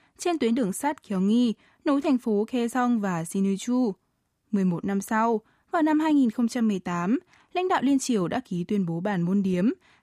trên tuyến đường sắt Kiều Nghi, nối thành phố Khe Song và Sinuiju. 11 năm sau. Vào năm 2018, lãnh đạo Liên Triều đã ký tuyên bố bản môn điếm,